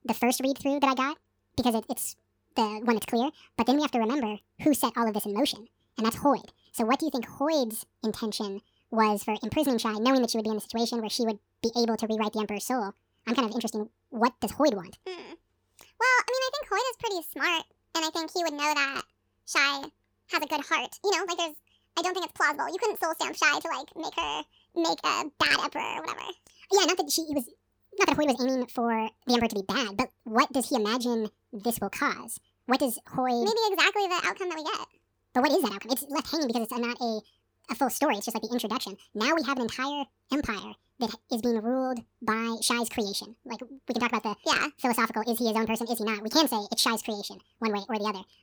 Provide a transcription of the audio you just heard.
the first read-through that I got, because it it's the one that's clear. But then we have to remember who set all of this in motion. And that's Hoyd. So, what do you think Hoyd's intention was for imprisoning Shy, knowing that she would be in the situation where she would be able to rewrite the Emperor's soul? I'm kind of interesting. What does Hoyd want? Mm. Well, I mean, I think Hoyd is pretty smart. And I think he would know that Shy. Shai- has a good heart, you know, like there's. I don't think it's plausible. You couldn't soul stamp Shy to like make her make a bad emperor or whatever. Yeah, not that she it was. Not that Hoyd was aiming for the emperor to be bad, but what does he imagine this will cause? What does Hoyd. Maybe exactly the outcome that we get. But what is that outcome? It's left hanging because it's a, not a. A full story. It's just like the introduction. Now we have an entire empire that is being ruled by shy's creation. Like we can talk about the yeah, philosophical. is he his own person? Is he not? We can say it's shy's creation one way or the other.